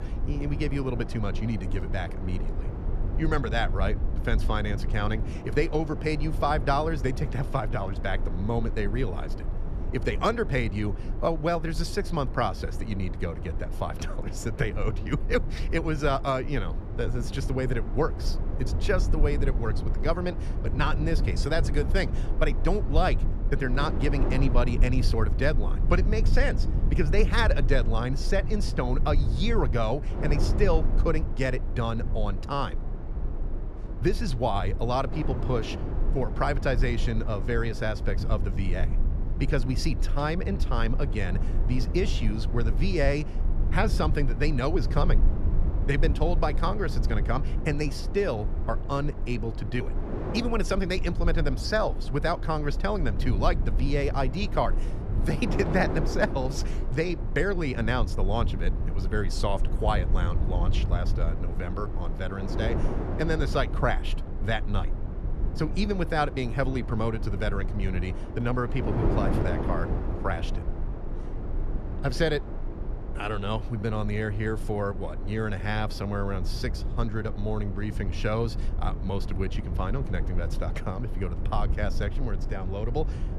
e- we gave you a little bit too much, you need to give it back immediately. You remember that, right? Defense finance accounting. If they overpaid you $5, they'd take that $5 back the moment they realized it. If they underpaid you, oh, well, there's a six month process that you need to go to get that $5 that they owed you. It, it was, uh, uh, you know, that's just the way that it works. It's just the way that it works with the government, but not in this case. So that's a good thing. But I don't like that they're not giving anybody any sort of deadline. But it makes sense because they had a deadline set in stone a year ago and they still couldn't get it done on time. This is why a lot of people push for privatization of various aspects of the VA because we see time and time again these issues where the VA has something that they know is coming. They've been told by Congress it's going to come, and they still are unable to do it. Even when it's something they implemented themselves without Congress telling them to, like the VA ID card. They did that themselves. They barely announced the launch of it. It was a very soft, quiet launch last uh, November on Veterans Day. And then the site crashed that night. So even without it being heavily promoted to the veteran community, the number of people who applied for that card crashed it. I've said it. I don't know. We've been on the air here for what, year and a half, somewhere around 600 morning briefing shows, uh, most of which you can find on connectingvets.com if you go to the podcast section where it's downloadable.